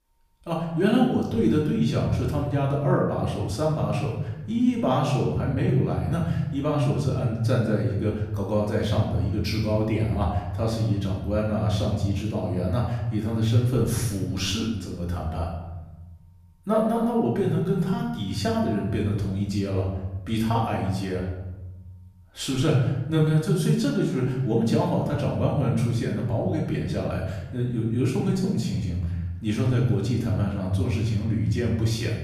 啊！原来我对的对象是他们家的二把手、三把手、一把手还没有来呢。一把手是按站在一个高高在上的一个制高点啊，他是以长官呐、啊、上级指导员呐、啊，以他的身份俯视整个谈判。那那那我变成跟他底下的人变成同一阶了，比他矮一阶，是不是？那么这所以这个就是我们讲好他长官忽然出现，那把我给贬下来。那有有的时候会这种情形。你说在国际谈判上这种事情屡见不鲜